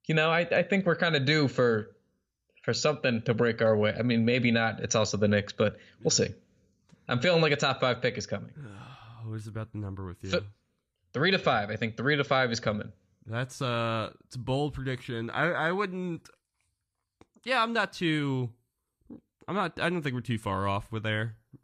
you know i I think we're kind of due for for something to break our way i mean maybe not it's also the knicks, but we'll see. I'm feeling like a top five pick is coming who oh, is about the number with you so, three to five I think three to five is coming that's a, it's a bold prediction i I wouldn't yeah, i'm not too i'm not i don't think we're too far off with there.